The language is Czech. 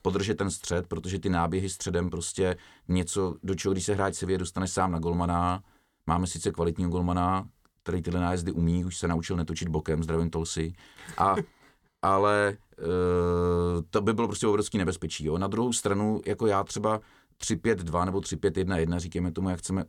podržet ten střed, protože ty náběhy středem prostě něco, do čeho když se hráč se dostane sám na Golmana. Máme sice kvalitního Golmana, který tyhle nájezdy umí, už se naučil netočit bokem, zdravím Tolsi. A ale e, to by bylo prostě obrovský nebezpečí. Jo? Na druhou stranu, jako já třeba 3-5-2 nebo 3-5-1-1, říkáme tomu, jak chceme,